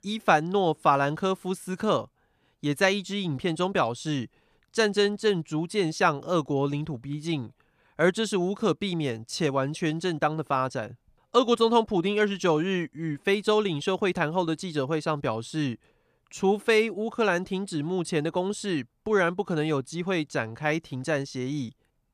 伊凡诺法兰科夫斯克，也在一支影片中表示，战争正逐渐向俄国领土逼近，而这是无可避免且完全正当的发展。俄国总统普丁二十九日与非洲领袖会谈后的记者会上表示。除非乌克兰停止目前的攻势，不然不可能有机会展开停战协议